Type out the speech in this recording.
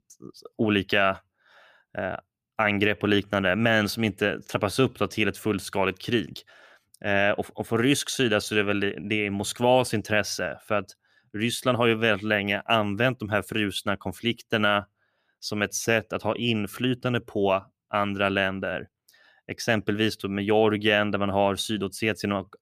olika eh, angrepp och liknande, men som inte trappas upp då till ett fullskaligt krig. Eh, och, och Från rysk sida så är det väl det, det är Moskvas intresse, för att Ryssland har ju väldigt länge använt de här frusna konflikterna som ett sätt att ha inflytande på andra länder. Exempelvis då med Georgien, där man har Sydossetien